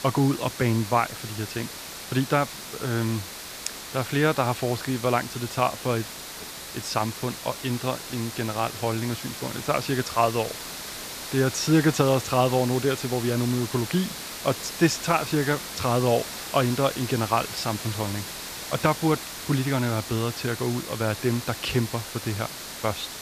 at gå ud og bane vej for de her ting. Fordi der, øh, der er flere, der har i hvor lang tid det tager for et, et samfund at ændre en generel holdning og synspunkt. Det tager cirka 30 år. Det har cirka taget os 30 år nu, dertil hvor vi er nu med økologi. Og det tager cirka 30 år at ændre en generel samfundsholdning. Og der burde politikerne være bedre til at gå ud og være dem, der kæmper for det her først.